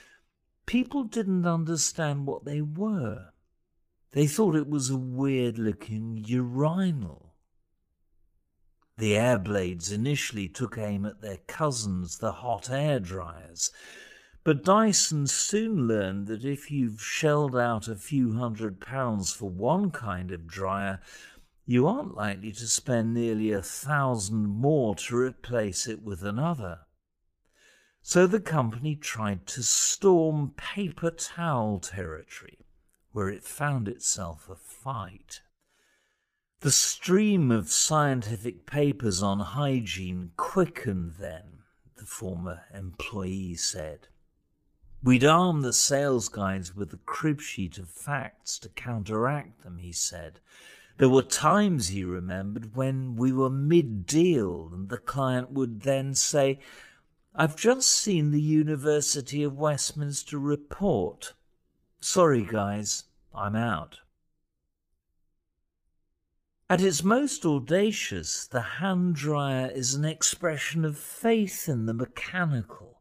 people didn't understand what they were they thought it was a weird looking urinal. The airblades initially took aim at their cousins, the hot air dryers, but Dyson soon learned that if you've shelled out a few hundred pounds for one kind of dryer, you aren't likely to spend nearly a thousand more to replace it with another. So the company tried to storm paper towel territory, where it found itself a fight. The stream of scientific papers on hygiene quickened then, the former employee said. We'd arm the sales guides with a crib sheet of facts to counteract them, he said. There were times, he remembered, when we were mid deal and the client would then say, I've just seen the University of Westminster report. Sorry, guys, I'm out. At its most audacious, the hand dryer is an expression of faith in the mechanical,